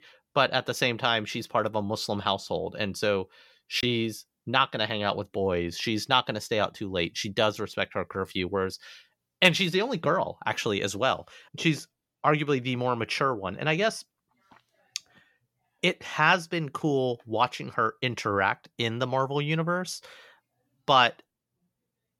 but at the same time, she's part of a Muslim household. And so she's not gonna hang out with boys, she's not gonna stay out too late. She does respect her curfew, whereas and she's the only girl, actually, as well. She's arguably the more mature one, and I guess it has been cool watching her interact in the Marvel universe. But